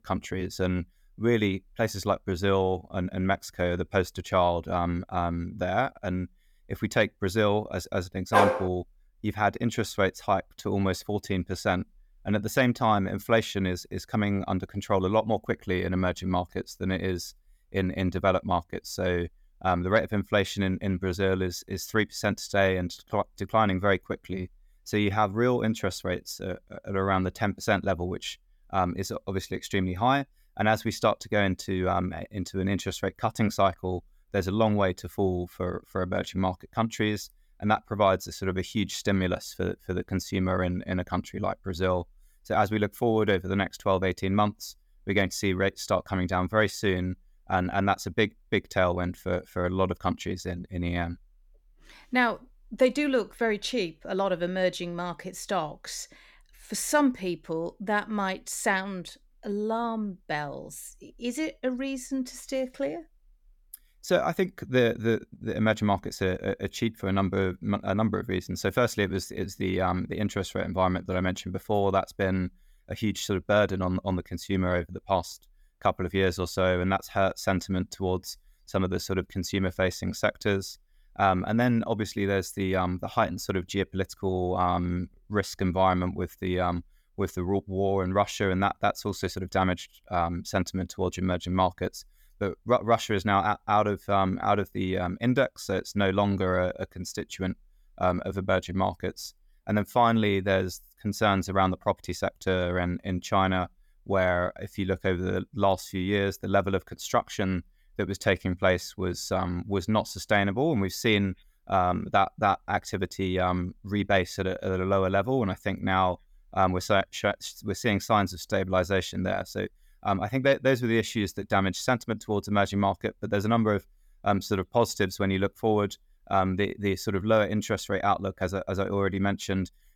countries, and really places like Brazil and, and Mexico are the poster child um, um, there. And if we take Brazil as, as an example. You've had interest rates hike to almost 14%. And at the same time, inflation is is coming under control a lot more quickly in emerging markets than it is in in developed markets. So um, the rate of inflation in, in Brazil is, is 3% today and declining very quickly. So you have real interest rates at, at around the 10% level, which um, is obviously extremely high. And as we start to go into, um, into an interest rate cutting cycle, there's a long way to fall for, for emerging market countries and that provides a sort of a huge stimulus for for the consumer in, in a country like Brazil. So as we look forward over the next 12-18 months, we're going to see rates start coming down very soon and and that's a big big tailwind for, for a lot of countries in in em. Now, they do look very cheap, a lot of emerging market stocks. For some people that might sound alarm bells. Is it a reason to steer clear? So, I think the, the, the emerging markets are, are cheap for a number of, a number of reasons. So, firstly, it's was, it was the, um, the interest rate environment that I mentioned before. That's been a huge sort of burden on, on the consumer over the past couple of years or so. And that's hurt sentiment towards some of the sort of consumer facing sectors. Um, and then, obviously, there's the, um, the heightened sort of geopolitical um, risk environment with the, um, with the war in Russia. And that, that's also sort of damaged um, sentiment towards emerging markets. But russia is now out of um, out of the um, index so it's no longer a, a constituent um, of the emerging markets and then finally there's concerns around the property sector and in china where if you look over the last few years the level of construction that was taking place was um, was not sustainable and we've seen um, that that activity um rebase at a, at a lower level and i think now um, we're searched, we're seeing signs of stabilization there so um, i think that those were the issues that damaged sentiment towards emerging market, but there's a number of um, sort of positives when you look forward. Um, the, the sort of lower interest rate outlook, as i, as I already mentioned,